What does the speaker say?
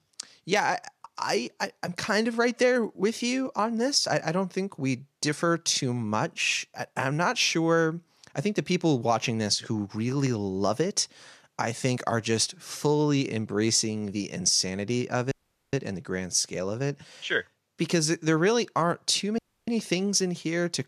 yeah, I, I, I I'm kind of right there with you on this. I, I don't think we differ too much. I, I'm not sure. I think the people watching this who really love it, I think, are just fully embracing the insanity of it and the grand scale of it. Sure. Because there really aren't too many things in here to